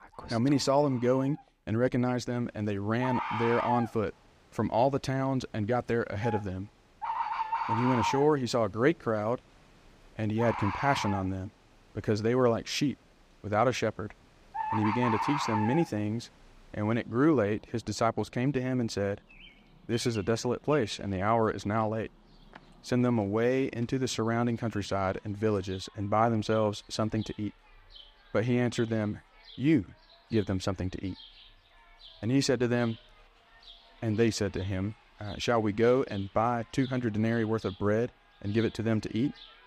now many saw them going, and recognized them, and they ran there on foot from all the towns and got there ahead of them. when he went ashore he saw a great crowd, and he had compassion on them, because they were like sheep without a shepherd. and he began to teach them many things. And when it grew late, his disciples came to him and said, This is a desolate place, and the hour is now late. Send them away into the surrounding countryside and villages, and buy themselves something to eat. But he answered them, You give them something to eat. And he said to them, And they said to him, Shall we go and buy two hundred denarii worth of bread, and give it to them to eat?